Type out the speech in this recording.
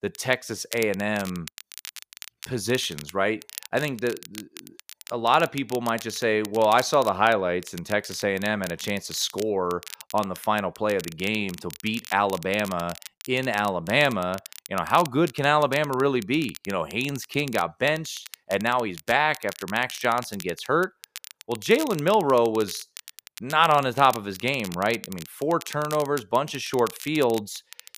the texas a&m positions right i think the a lot of people might just say well i saw the highlights in texas a&m had a chance to score on the final play of the game to beat alabama in alabama you know how good can Alabama really be? You know Haynes King got benched and now he's back after Max Johnson gets hurt. Well, Jalen Milrow was not on the top of his game, right? I mean, four turnovers, bunch of short fields.